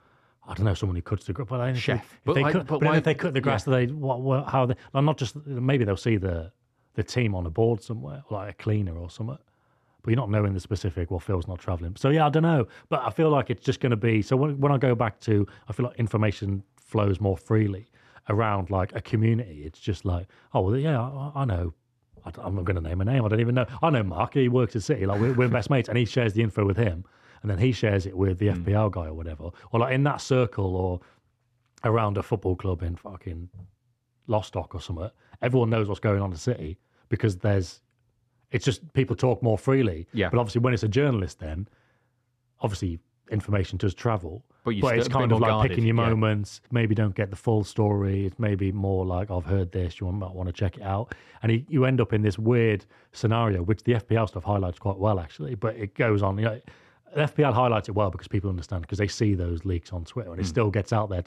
I don't know someone who cuts the grass. But chef but if they cut like, the grass yeah. they what, what how they I'm not just maybe they'll see the the team on a board somewhere like a cleaner or something but you're not knowing the specific well Phil's not traveling so yeah I don't know but I feel like it's just going to be so when, when I go back to I feel like information flows more freely Around like a community, it's just like oh well, yeah, I, I know. I, I'm not going to name a name. I don't even know. I know Mark. He works at City. Like we're, we're best mates, and he shares the info with him, and then he shares it with the FPL guy or whatever. Or like in that circle or around a football club in fucking Lostock or somewhere, everyone knows what's going on in the city because there's. It's just people talk more freely. Yeah, but obviously when it's a journalist, then obviously information does travel but, you've but it's kind of like guarded, picking your yeah. moments maybe don't get the full story it's maybe more like I've heard this you might want to check it out and you end up in this weird scenario which the FPL stuff highlights quite well actually but it goes on you know the FPL highlights it well because people understand because they see those leaks on twitter and it mm. still gets out there